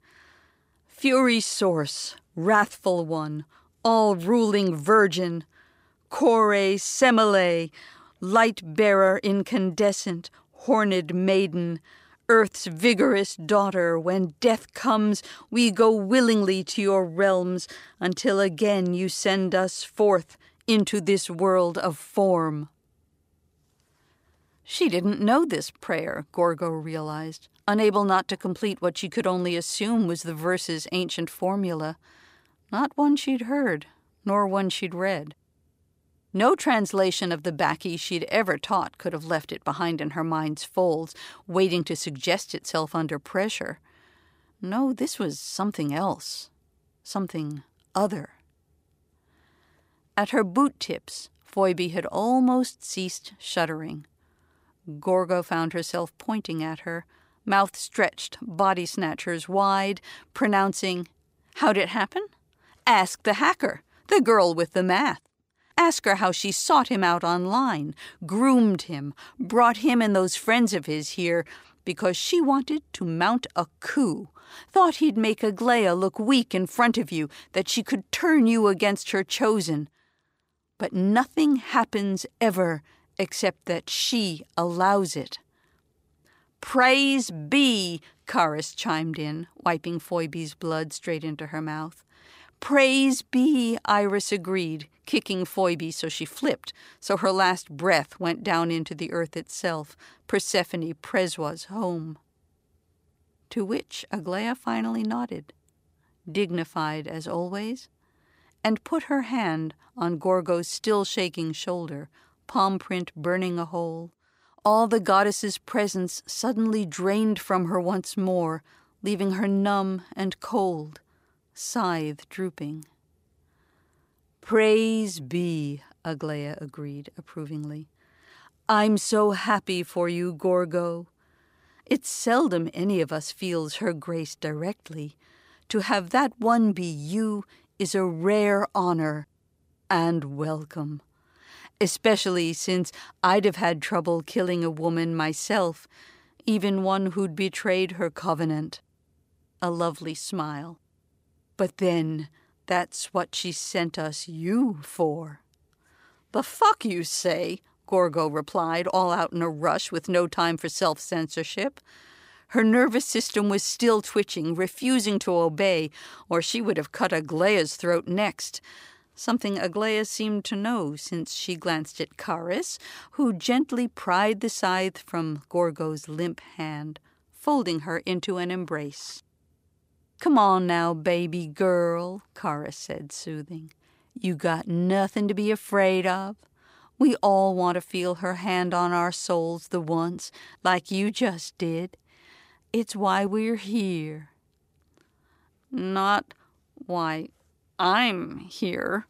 fury source wrathful one all ruling virgin Core semele, Light bearer incandescent, Horned maiden, Earth's vigorous daughter, when death comes, we go willingly to your realms, Until again you send us forth into this world of form. She didn't know this prayer, Gorgo realized, unable not to complete what she could only assume was the verse's ancient formula. Not one she'd heard, nor one she'd read. No translation of the backy she'd ever taught could have left it behind in her mind's folds, waiting to suggest itself under pressure. No, this was something else, something other. At her boot tips, Foyby had almost ceased shuddering. Gorgo found herself pointing at her, mouth stretched, body snatchers wide, pronouncing, "How'd it happen?" Ask the hacker, the girl with the math. Ask her how she sought him out online, groomed him, brought him and those friends of his here because she wanted to mount a coup, thought he'd make Aglaya look weak in front of you, that she could turn you against her chosen. But nothing happens ever except that she allows it. Praise be, Carus chimed in, wiping Phoebe's blood straight into her mouth. Praise be, Iris agreed, kicking Phoebe so she flipped, so her last breath went down into the earth itself, Persephone Preswa's home. To which Aglaea finally nodded, dignified as always, and put her hand on Gorgo's still shaking shoulder, palm print burning a hole, all the goddess's presence suddenly drained from her once more, leaving her numb and cold. Scythe drooping. Praise be! Aglaya agreed approvingly. I'm so happy for you, Gorgo. It's seldom any of us feels Her Grace directly. To have that one be you is a rare honor, and welcome. Especially since I'd have had trouble killing a woman myself, even one who'd betrayed her covenant. A lovely smile. But then that's what she sent us you for." "The fuck you say!" Gorgo replied, all out in a rush, with no time for self censorship. Her nervous system was still twitching, refusing to obey, or she would have cut Aglaya's throat next-something Aglaya seemed to know, since she glanced at Karis, who gently pried the scythe from Gorgo's limp hand, folding her into an embrace. Come on now, baby girl, Kara said, soothing. You got nothing to be afraid of. We all want to feel her hand on our souls the once like you just did. It's why we're here. Not why I'm here,